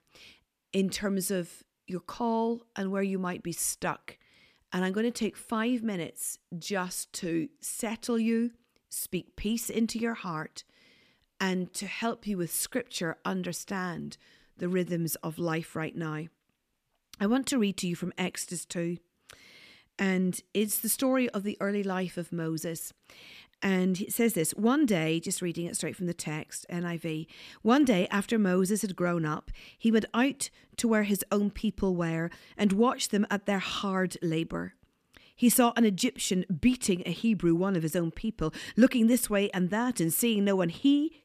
in terms of Your call and where you might be stuck. And I'm going to take five minutes just to settle you, speak peace into your heart, and to help you with scripture understand the rhythms of life right now. I want to read to you from Exodus 2, and it's the story of the early life of Moses. And it says this one day, just reading it straight from the text NIV. One day, after Moses had grown up, he went out to where his own people were and watched them at their hard labor. He saw an Egyptian beating a Hebrew, one of his own people, looking this way and that and seeing no one. He